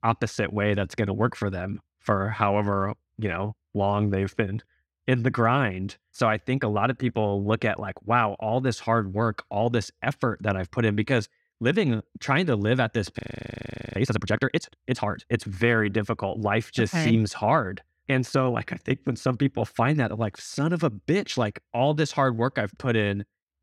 opposite way that's going to work for them for however, you know, long they've been in the grind. So I think a lot of people look at like wow, all this hard work, all this effort that I've put in because living trying to live at this pace as a projector, it's it's hard. It's very difficult. Life just okay. seems hard. And so like I think when some people find that like son of a bitch, like all this hard work I've put in